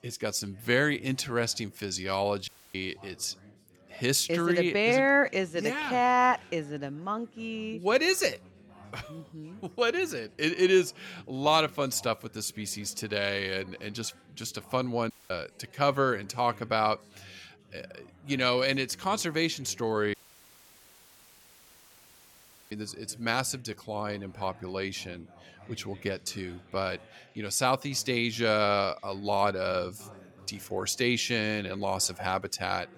It's got some very interesting physiology. It's history. Is it a bear? Is it, is it a yeah. cat? Is it a monkey? What is it? mm-hmm. what is it? it it is a lot of fun stuff with this species today and, and just, just a fun one to cover and talk about uh, you know and its conservation story mean there's, it's massive decline in population which we'll get to but you know southeast asia a lot of deforestation and loss of habitat